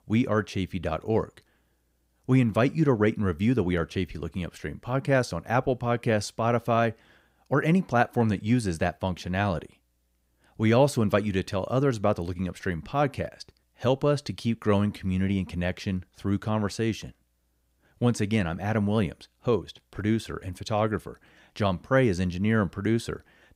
At we invite you to rate and review the We Are Chafee Looking Upstream podcast on Apple Podcasts, Spotify, or any platform that uses that functionality. We also invite you to tell others about the Looking Upstream podcast. Help us to keep growing community and connection through conversation. Once again, I'm Adam Williams, host, producer, and photographer. John Prey is engineer and producer.